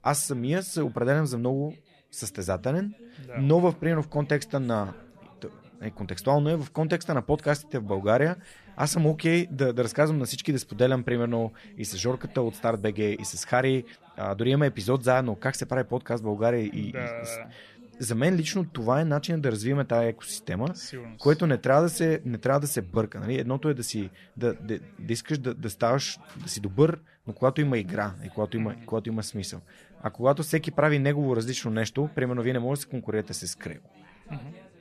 аз самия се определям за много състезателен, да. но в примерно в контекста на. И контекстуално е в контекста на подкастите в България. Аз съм окей okay да, да разказвам на всички, да споделям, примерно, и с Жорката от StartBG и с Хари. А, дори имаме епизод заедно как се прави подкаст в България. И, да. и, и, за мен лично това е начин да развиваме тази екосистема, си. което не трябва да се, не трябва да се бърка. Нали? Едното е да, си, да, да, да искаш да, да ставаш, да си добър, но когато има игра mm-hmm. и, когато има, и когато има смисъл. А когато всеки прави негово различно нещо, примерно, вие не можете да се конкурирате с Крел. Mm-hmm.